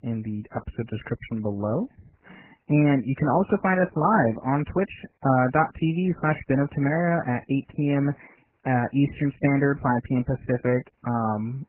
in the episode description below. And you can also find us live on Twitch.tv/slash Ben of Tamaria at 8 p.m. Uh, Eastern Standard, 5 p.m. Pacific. Um,